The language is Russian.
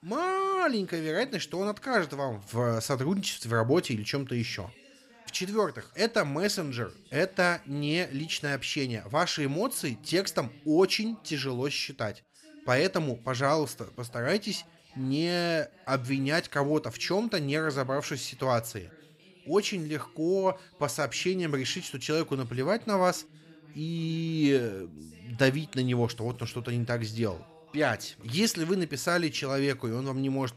маленькая вероятность, что он откажет вам в сотрудничестве, в работе или чем-то еще. В-четвертых, это мессенджер, это не личное общение. Ваши эмоции текстом очень тяжело считать. Поэтому, пожалуйста, постарайтесь не обвинять кого-то в чем-то, не разобравшись в ситуации. Очень легко по сообщениям решить, что человеку наплевать на вас и давить на него, что вот он что-то не так сделал. 5. Если вы написали человеку, и он вам не может